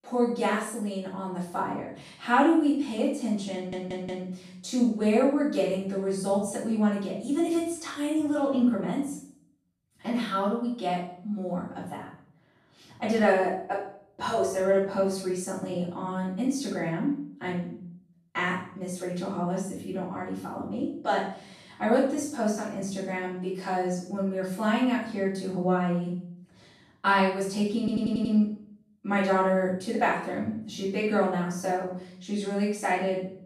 pour gasoline on the fire? How do we pay attention to where we're getting the results that we want to get, even if it's tiny little increments? And how do we get more of that? I did a, a post. I wrote a post recently on Instagram. I'm at Miss Rachel Hollis if you don't already follow me. But I wrote this post on Instagram because when we were flying out here to Hawaii, I was taking my daughter to the bathroom. She's a big girl now. So she's really excited.